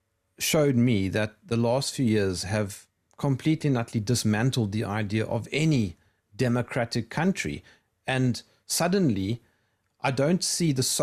showed me that the last few years have completely, and utterly dismantled the idea of any democratic country. And suddenly, I don't see the